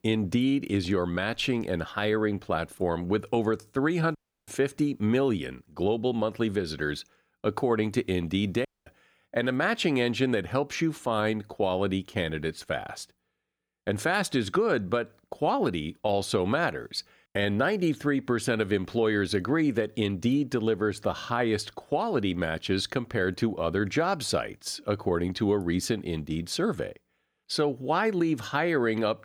Indeed is your matching and hiring platform with over 350 million global monthly visitors, according to Indeed data, and a matching engine that helps you find quality candidates fast. And fast is good, but quality also matters. And 93% of employers agree that Indeed delivers the highest quality matches compared to other job sites, according to a recent Indeed survey. So, why leave hiring up